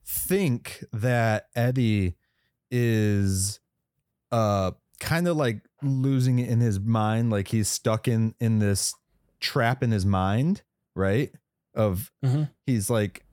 think that Eddie is uh kind of like losing it in his mind, like he's stuck in in this trap in his mind, right? of mm-hmm. he's like